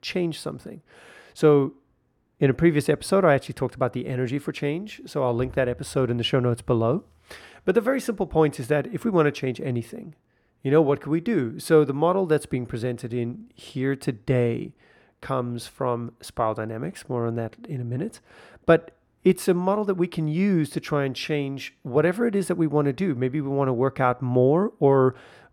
change something so in a previous episode i actually talked about the energy for change so i'll link that episode in the show notes below but the very simple point is that if we want to change anything you know what can we do so the model that's being presented in here today comes from spiral dynamics more on that in a minute but it's a model that we can use to try and change whatever it is that we want to do. Maybe we want to work out more, or